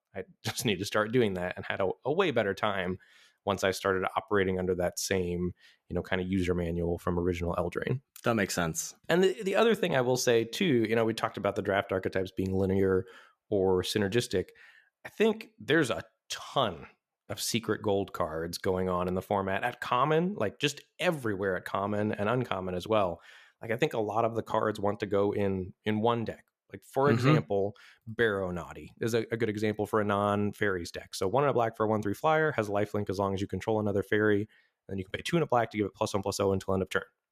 I just need to start doing that and had a, a way better time once i started operating under that same you know kind of user manual from original eldrain that makes sense and the, the other thing i will say too you know we talked about the draft archetypes being linear or synergistic i think there's a ton of secret gold cards going on in the format at common like just everywhere at common and uncommon as well like i think a lot of the cards want to go in in one deck like for mm-hmm. example, Barrow Naughty is a, a good example for a non-Fairies deck. So one in a black for a one three flyer has lifelink as long as you control another fairy, and then you can pay two in a black to give it plus one plus oh until end of turn.